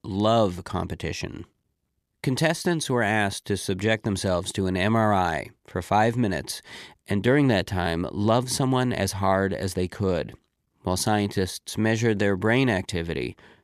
love competition. Contestants were asked to subject themselves to an MRI for five minutes and during that time love someone as hard as they could, while scientists measured their brain activity,